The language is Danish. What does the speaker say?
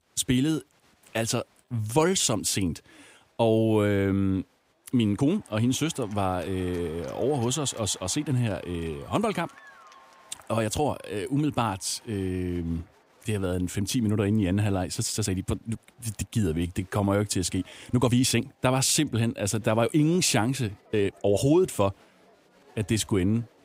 spillet altså, voldsomt sent. Og øh, min kone og hendes søster var øh, over hos os og, og se den her øh, håndboldkamp. Og jeg tror øh, umiddelbart... Øh, det har været en 5-10 minutter inde i anden halvleg, så, så sagde de Det gider vi ikke, det kommer jo ikke til at ske. Nu går vi i seng. Der var simpelthen. Altså, der var jo ingen chance øh, overhovedet for, at det skulle ende,